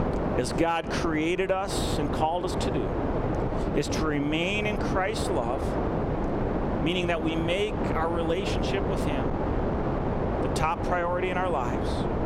as God created us and called us to do, is to remain in Christ's love, meaning that we make our relationship with him the top priority in our lives,